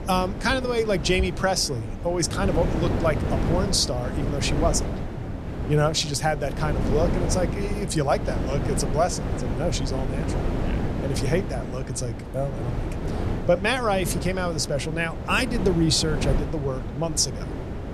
um kind of the way like Jamie Presley always kind of looked like a porn star, even though she wasn't mm-hmm. you know she just had that kind of look, and it's like, hey, if you like that look, it's a blessing it's like no, she's all natural, yeah, yeah, and if you hate that look, it's like, well, I don't like it, but Matt Rife, he came out with a special now, I did the research I did the work months ago